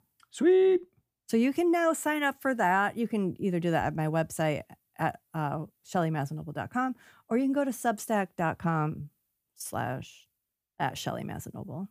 Sweet. So you can now sign up for that. You can either do that at my website at uh, shellymazinoble.com or you can go to substack.com slash at shelly mazzanoble